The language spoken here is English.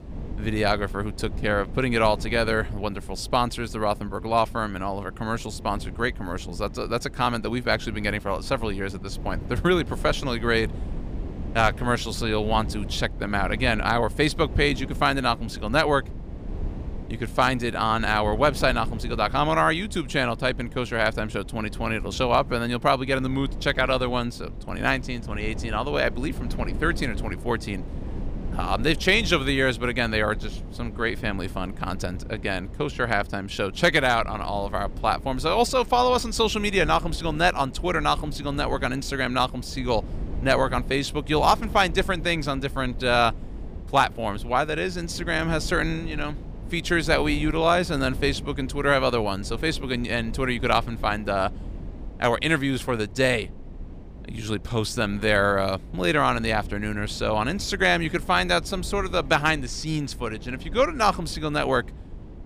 videographer who took care of putting it all together, wonderful sponsors, the Rothenberg Law Firm, and all of our commercial sponsors. Great commercials. That's a, that's a comment that we've actually been getting for several years at this point. That they're really professionally great uh, commercials, so you'll want to check them out. Again, our Facebook page, you can find the Malcolm Siegel Network. You could find it on our website, malcolmsegel.com, on our YouTube channel. Type in kosher halftime show 2020, it'll show up, and then you'll probably get in the mood to check out other ones. So 2019, 2018, all the way, I believe, from 2013 or 2014. Um, they've changed over the years, but again, they are just some great family fun content. Again, kosher halftime show. Check it out on all of our platforms. Also, follow us on social media, Malcolm Siegel Net on Twitter, Malcolm Siegel Network on Instagram, Malcolm Siegel. Network on Facebook, you'll often find different things on different uh, platforms. Why that is? Instagram has certain you know features that we utilize, and then Facebook and Twitter have other ones. So Facebook and, and Twitter, you could often find uh, our interviews for the day. I usually post them there uh, later on in the afternoon or so. On Instagram, you could find out some sort of the behind-the-scenes footage. And if you go to Nahum Siegel Network